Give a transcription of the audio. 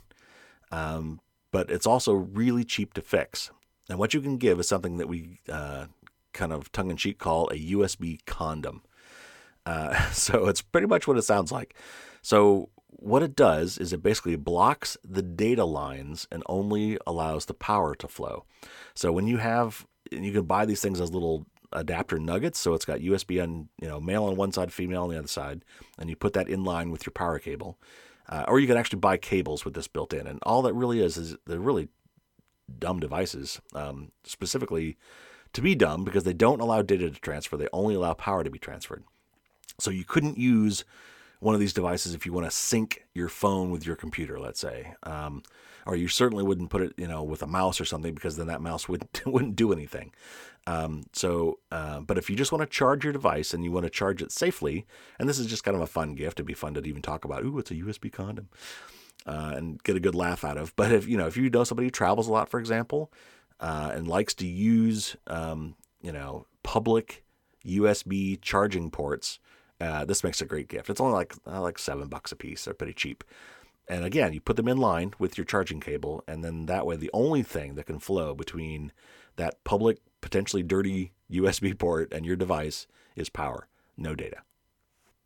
um, but it's also really cheap to fix. And what you can give is something that we uh, kind of tongue in cheek call a USB condom. Uh, so it's pretty much what it sounds like. So what it does is it basically blocks the data lines and only allows the power to flow. So when you have. And you can buy these things as little adapter nuggets. So it's got USB on, you know, male on one side, female on the other side. And you put that in line with your power cable. Uh, or you can actually buy cables with this built in. And all that really is, is they're really dumb devices. Um, specifically, to be dumb, because they don't allow data to transfer. They only allow power to be transferred. So you couldn't use... One of these devices, if you want to sync your phone with your computer, let's say, um, or you certainly wouldn't put it, you know, with a mouse or something, because then that mouse would wouldn't do anything. Um, so, uh, but if you just want to charge your device and you want to charge it safely, and this is just kind of a fun gift, to be fun to even talk about. Ooh, it's a USB condom, uh, and get a good laugh out of. But if you know if you know somebody who travels a lot, for example, uh, and likes to use, um, you know, public USB charging ports. Uh, this makes a great gift. It's only like, uh, like seven bucks a piece. They're pretty cheap. And again, you put them in line with your charging cable, and then that way the only thing that can flow between that public, potentially dirty USB port and your device is power, no data.